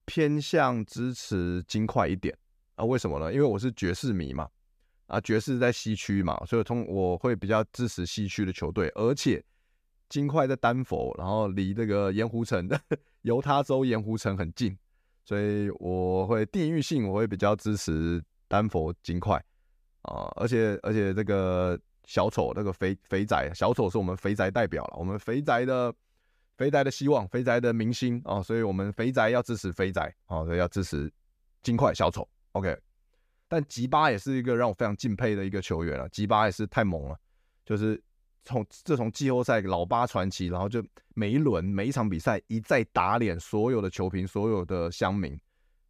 偏向支持金块一点啊？为什么呢？因为我是爵士迷嘛啊，爵士在西区嘛，所以通我会比较支持西区的球队，而且。金块在丹佛，然后离这个盐湖城的犹他州盐湖城很近，所以我会地域性，我会比较支持丹佛金块啊。而且，而且这个小丑，那个肥肥仔，小丑是我们肥宅代表了，我们肥宅的肥宅的希望，肥宅的明星啊。所以我们肥宅要支持肥宅啊，要支持金块小丑。OK，但吉巴也是一个让我非常敬佩的一个球员啊，吉巴也是太猛了，就是。从这从季后赛老八传奇，然后就每一轮每一场比赛一再打脸所有的球评，所有的乡民